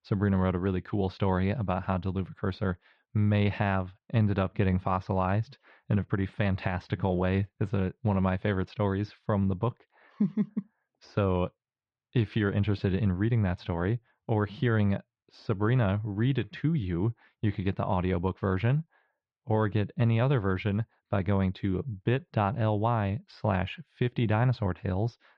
Sabrina wrote a really cool story about how Diluvicursor may have ended up getting fossilized in a pretty fantastical way. It's a, one of my favorite stories from the book. so, if you're interested in reading that story or hearing Sabrina read it to you, you could get the audiobook version. Or get any other version by going to bit.ly slash 50 dinosaur tales.